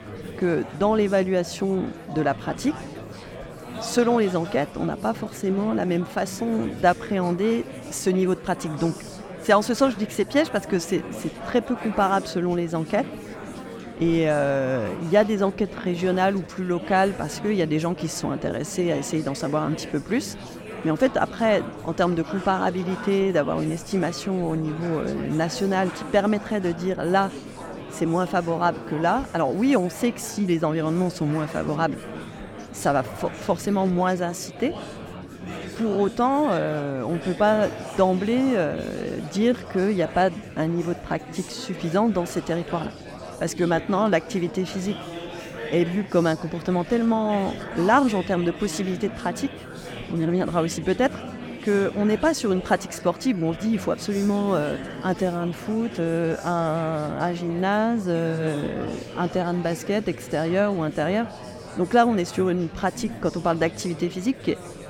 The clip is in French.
que dans l'évaluation de la pratique, selon les enquêtes, on n'a pas forcément la même façon d'appréhender ce niveau de pratique. Donc, c'est en ce sens je dis que c'est piège parce que c'est, c'est très peu comparable selon les enquêtes. Et il euh, y a des enquêtes régionales ou plus locales parce qu'il y a des gens qui se sont intéressés à essayer d'en savoir un petit peu plus. Mais en fait, après, en termes de comparabilité, d'avoir une estimation au niveau national qui permettrait de dire là, c'est moins favorable que là. Alors oui, on sait que si les environnements sont moins favorables, ça va for- forcément moins inciter. Pour autant, euh, on ne peut pas d'emblée euh, dire qu'il n'y a pas un niveau de pratique suffisant dans ces territoires-là. Parce que maintenant, l'activité physique est vue comme un comportement tellement large en termes de possibilités de pratique. On y reviendra aussi peut-être que on n'est pas sur une pratique sportive où on se dit il faut absolument euh, un terrain de foot, euh, un, un gymnase, euh, un terrain de basket extérieur ou intérieur. Donc là, on est sur une pratique quand on parle d'activité physique qui est